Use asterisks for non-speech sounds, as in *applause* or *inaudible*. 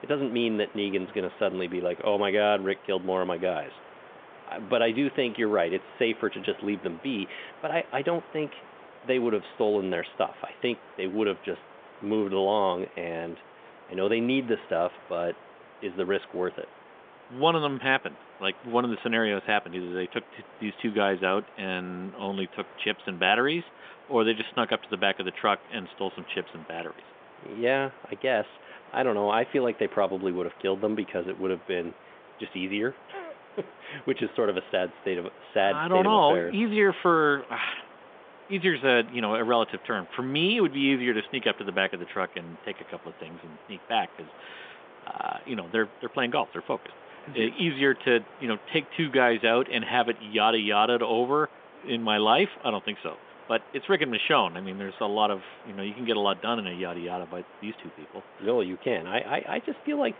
it doesn't mean that negan's gonna suddenly be like oh my god rick killed more of my guys but i do think you're right it's safer to just leave them be but i i don't think they would have stolen their stuff i think they would have just moved along and i know they need the stuff but is the risk worth it one of them happened like one of the scenarios happened either they took t- these two guys out and only took chips and batteries or they just snuck up to the back of the truck and stole some chips and batteries yeah i guess i don't know i feel like they probably would have killed them because it would have been just easier *laughs* which is sort of a sad state of sad I don't state of know. affairs easier for ugh, easier's a you know a relative term for me it would be easier to sneak up to the back of the truck and take a couple of things and sneak back because uh, you know they're they're playing golf. They're focused. it Easier to you know take two guys out and have it yada yada over. In my life, I don't think so. But it's Rick and Michonne. I mean, there's a lot of you know you can get a lot done in a yada yada by these two people. No, you can. I I, I just feel